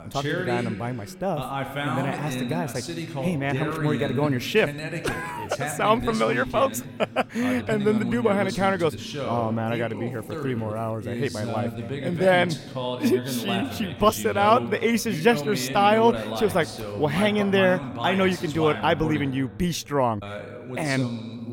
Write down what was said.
i'm talking to the guy and i'm buying my stuff and then i ask the guy it's like hey man how much more you got to go on your shift Sound familiar, folks? and then the dude behind the counter goes, "Oh man, I got to be here for three more hours. I hate my life." And then she she busted out the Ace's gesture style. She was like, "Well, hang in there. I know you can do it. I believe in you. Be strong." And.